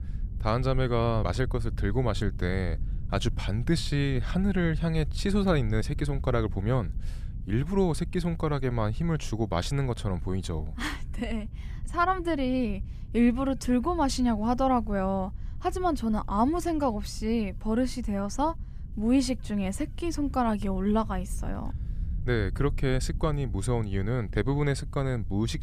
다한 자매가 마실 것을 들고 마실 때 아주 반드시 하늘을 향해 치솟아 있는 새끼손가락을 보면 일부러 새끼손가락에만 힘을 주고 마시는 것처럼 보이죠. 아, 네. 사람들이 일부러 들고 마시냐고 하더라고요. 하지만 저는 아무 생각 없이 버릇이 되어서 무의식 중에 새끼 손가락이 올라가 있어요. 네, 그렇게 습관이 무서운 이유는 대부분의 습관은 무의식